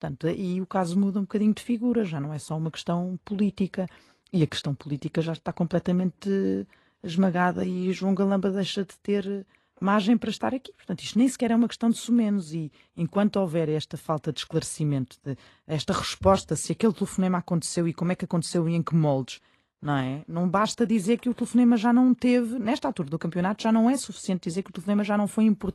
aí o caso muda um bocadinho de figura, já não é só uma questão política, e a questão política já está completamente esmagada e João Galamba deixa de ter margem para estar aqui. Portanto, isto nem sequer é uma questão de menos e enquanto houver esta falta de esclarecimento, de esta resposta, se aquele telefonema aconteceu e como é que aconteceu e em que moldes, não, é? não basta dizer que o telefonema já não teve, nesta altura do campeonato, já não é suficiente dizer que o telefonema já não foi